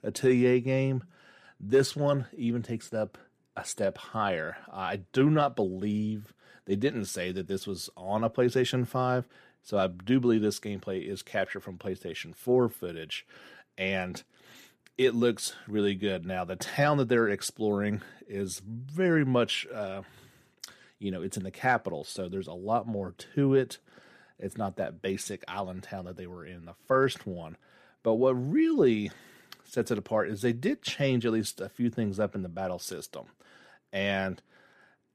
atelier game. This one even takes it up a step higher. I do not believe they didn't say that this was on a PlayStation 5, so I do believe this gameplay is captured from PlayStation 4 footage and it looks really good. Now, the town that they're exploring is very much, uh you know, it's in the capital, so there's a lot more to it. It's not that basic island town that they were in the first one. But what really sets it apart is they did change at least a few things up in the battle system. And